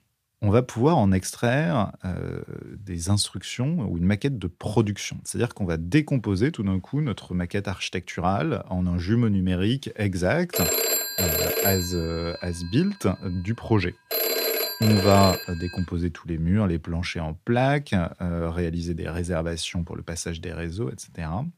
on va pouvoir en extraire euh, des instructions ou une maquette de production. C'est-à-dire qu'on va décomposer tout d'un coup notre maquette architecturale en un jumeau numérique exact, euh, as, as built, du projet. On va décomposer tous les murs, les planchers en plaques, euh, réaliser des réservations pour le passage des réseaux, etc.